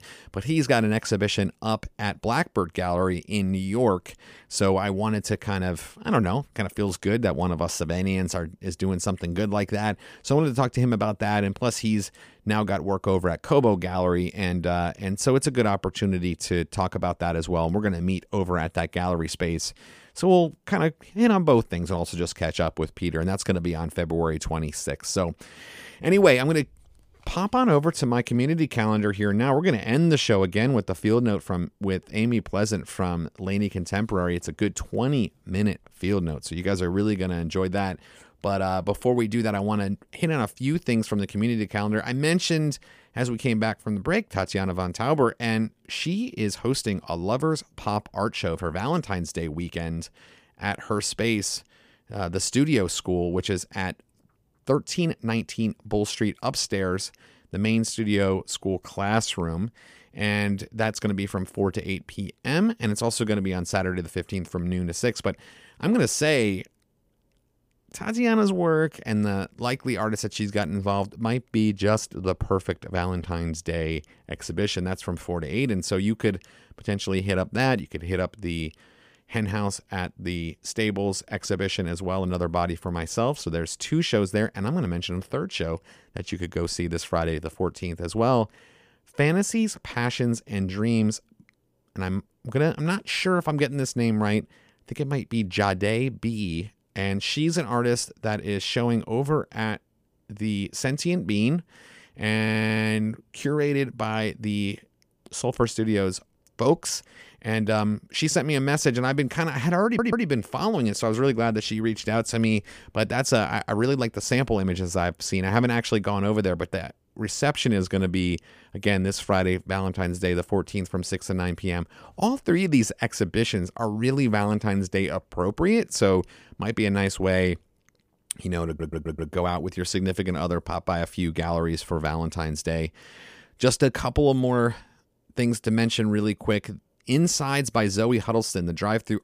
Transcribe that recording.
but he's got an exhibition up at blackbird gallery in new york so i wanted to kind of i don't know kind of feels good that one of us savanians are is doing something good like that so i wanted to talk to him about that and plus he's now got work over at Kobo Gallery. And uh, and so it's a good opportunity to talk about that as well. And we're gonna meet over at that gallery space. So we'll kind of hit on both things, and also just catch up with Peter, and that's gonna be on February 26th. So anyway, I'm gonna pop on over to my community calendar here. Now we're gonna end the show again with the field note from with Amy Pleasant from Laney Contemporary. It's a good 20-minute field note. So you guys are really gonna enjoy that. But uh, before we do that, I want to hit on a few things from the community calendar. I mentioned as we came back from the break, Tatiana von Tauber, and she is hosting a Lover's Pop art show for Valentine's Day weekend at her space, uh, the studio school, which is at 1319 Bull Street upstairs, the main studio school classroom. And that's going to be from 4 to 8 p.m. And it's also going to be on Saturday, the 15th, from noon to 6. But I'm going to say, Tatiana's work and the likely artists that she's gotten involved might be just the perfect Valentine's Day exhibition. That's from four to eight. And so you could potentially hit up that. You could hit up the henhouse at the stables exhibition as well, another body for myself. So there's two shows there. And I'm going to mention a third show that you could go see this Friday, the 14th, as well. Fantasies, Passions, and Dreams. And I'm gonna, I'm not sure if I'm getting this name right. I think it might be Jade B. And she's an artist that is showing over at the Sentient Bean and curated by the Sulfur Studios folks. And um, she sent me a message, and I've been kind of had already been following it. So I was really glad that she reached out to me. But that's a I, I really like the sample images I've seen. I haven't actually gone over there, but that. Reception is going to be again this Friday, Valentine's Day, the 14th from 6 to 9 p.m. All three of these exhibitions are really Valentine's Day appropriate, so might be a nice way, you know, to go out with your significant other, pop by a few galleries for Valentine's Day. Just a couple of more things to mention, really quick. Insides by Zoe Huddleston, the drive